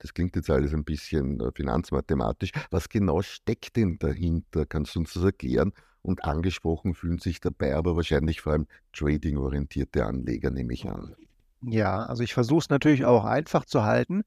klingt jetzt alles ein bisschen finanzmathematisch. Was genau steckt denn dahinter? Kannst du uns das erklären? Und angesprochen fühlen sich dabei aber wahrscheinlich vor allem trading-orientierte Anleger, nehme ich an. Ja, also ich versuche es natürlich auch einfach zu halten,